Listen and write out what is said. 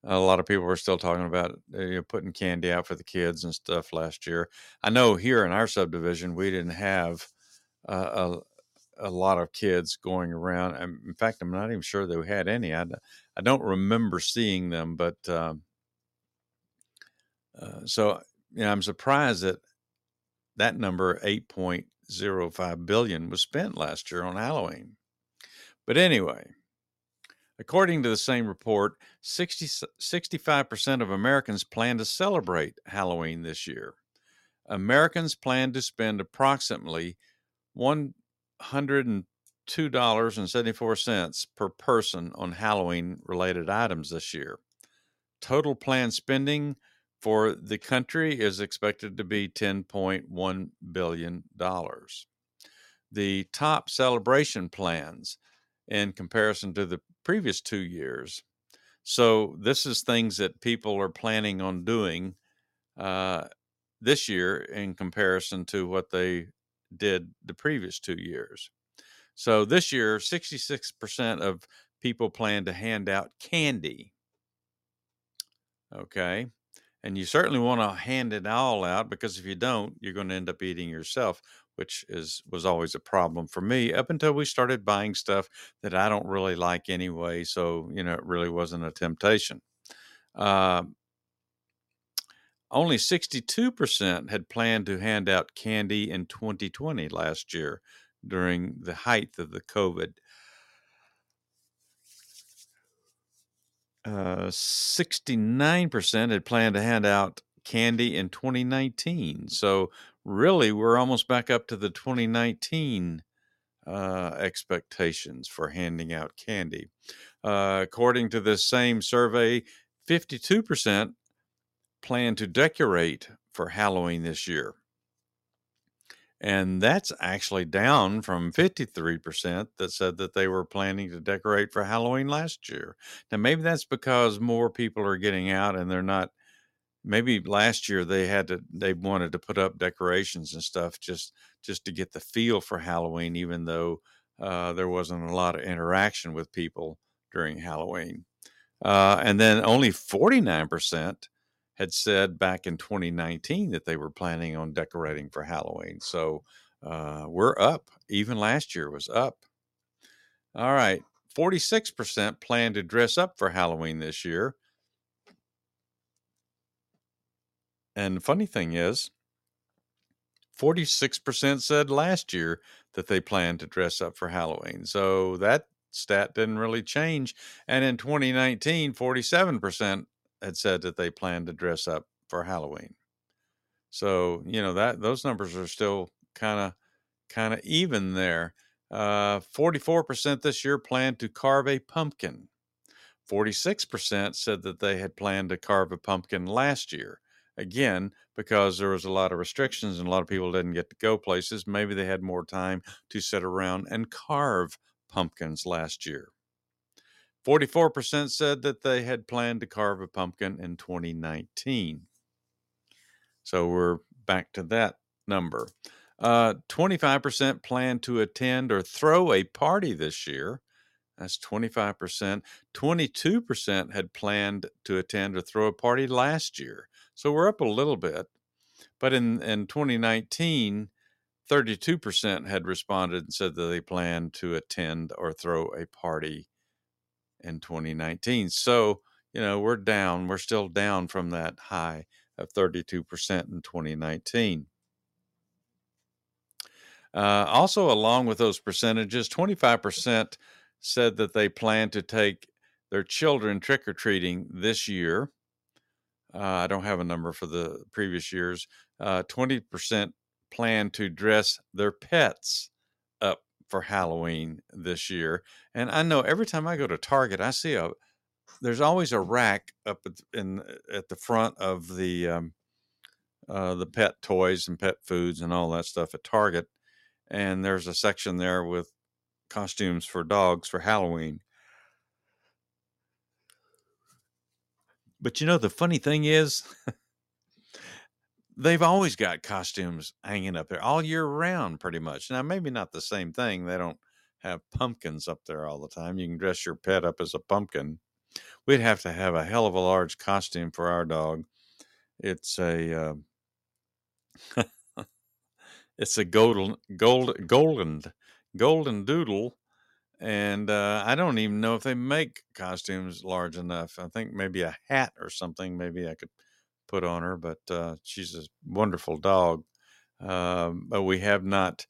a lot of people were still talking about you know, putting candy out for the kids and stuff last year. I know here in our subdivision, we didn't have uh, a, a lot of kids going around. In fact, I'm not even sure they had any. I, I don't remember seeing them, but, um, uh, so you know, i'm surprised that that number 8.05 billion was spent last year on halloween but anyway according to the same report 60, 65% of americans plan to celebrate halloween this year americans plan to spend approximately $102.74 per person on halloween related items this year total planned spending for the country is expected to be $10.1 billion the top celebration plans in comparison to the previous two years so this is things that people are planning on doing uh, this year in comparison to what they did the previous two years so this year 66% of people plan to hand out candy okay and you certainly want to hand it all out because if you don't, you're going to end up eating yourself, which is was always a problem for me up until we started buying stuff that I don't really like anyway. So you know, it really wasn't a temptation. Uh, only sixty two percent had planned to hand out candy in twenty twenty last year during the height of the COVID. Uh, 69% had planned to hand out candy in 2019. So, really, we're almost back up to the 2019 uh, expectations for handing out candy. Uh, according to this same survey, 52% plan to decorate for Halloween this year and that's actually down from 53% that said that they were planning to decorate for halloween last year now maybe that's because more people are getting out and they're not maybe last year they had to they wanted to put up decorations and stuff just just to get the feel for halloween even though uh, there wasn't a lot of interaction with people during halloween uh, and then only 49% had said back in 2019 that they were planning on decorating for Halloween. So uh, we're up. Even last year was up. All right. 46% plan to dress up for Halloween this year. And funny thing is, 46% said last year that they planned to dress up for Halloween. So that stat didn't really change. And in 2019, 47% had said that they planned to dress up for halloween so you know that those numbers are still kind of kind of even there uh, 44% this year planned to carve a pumpkin 46% said that they had planned to carve a pumpkin last year again because there was a lot of restrictions and a lot of people didn't get to go places maybe they had more time to sit around and carve pumpkins last year Forty-four percent said that they had planned to carve a pumpkin in 2019. So we're back to that number. Uh, 25% planned to attend or throw a party this year. That's 25%. 22% had planned to attend or throw a party last year. So we're up a little bit. But in, in 2019, 32% had responded and said that they planned to attend or throw a party. In 2019. So, you know, we're down. We're still down from that high of 32% in 2019. Uh, also, along with those percentages, 25% said that they plan to take their children trick or treating this year. Uh, I don't have a number for the previous years. Uh, 20% plan to dress their pets for halloween this year and i know every time i go to target i see a there's always a rack up in at the front of the um, uh, the pet toys and pet foods and all that stuff at target and there's a section there with costumes for dogs for halloween but you know the funny thing is they've always got costumes hanging up there all year round pretty much now maybe not the same thing they don't have pumpkins up there all the time you can dress your pet up as a pumpkin we'd have to have a hell of a large costume for our dog it's a uh, it's a golden gold, golden golden doodle and uh, i don't even know if they make costumes large enough i think maybe a hat or something maybe i could Put on her, but uh, she's a wonderful dog. Um, but we have not